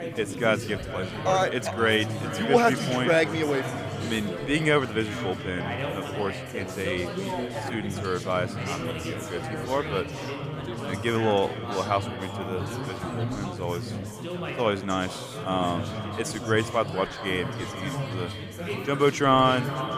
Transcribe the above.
It's God's gift to Plains of Park. Uh, it's great. It's you a good will have viewpoint. to drag me away from there. I mean, being over the visitors bullpen. And of course, you can't say we the students are advised to not be you know, go too far, but you know, give a little little housewarming to the, the visitors bullpen is always it's always nice. Um, it's a great spot to watch a game. You get views from the jumbotron.